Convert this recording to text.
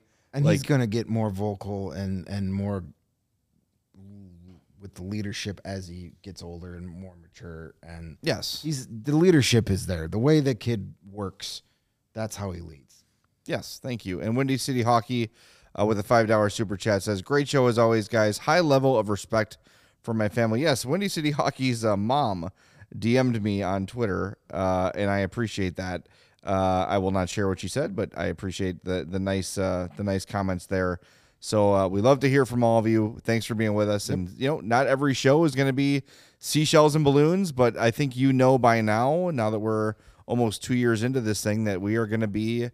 and like- he's going to get more vocal and and more. With the leadership as he gets older and more mature, and yes, he's the leadership is there. The way the kid works, that's how he leads. Yes, thank you. And Windy City Hockey, uh, with a five dollars super chat, says great show as always, guys. High level of respect for my family. Yes, Windy City Hockey's uh, mom DM'd me on Twitter, uh, and I appreciate that. Uh, I will not share what she said, but I appreciate the the nice uh, the nice comments there so uh, we love to hear from all of you thanks for being with us yep. and you know not every show is going to be seashells and balloons but i think you know by now now that we're almost two years into this thing that we are going to be